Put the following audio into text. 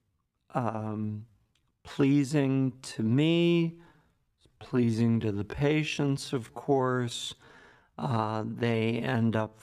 Um, pleasing to me, pleasing to the patients, of course. Uh, they end up